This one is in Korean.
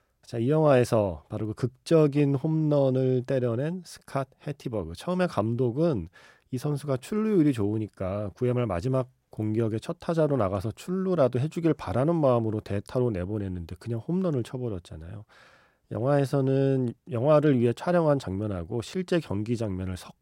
자이 영화에서 바로 그 극적인 홈런을 때려낸 스트 해티버그. 처음에 감독은 이 선수가 출루율이 좋으니까 구회말 마지막 공격의 첫 타자로 나가서 출루라도 해주길 바라는 마음으로 대타로 내보냈는데 그냥 홈런을 쳐버렸잖아요. 영화에서는 영화를 위해 촬영한 장면하고 실제 경기 장면을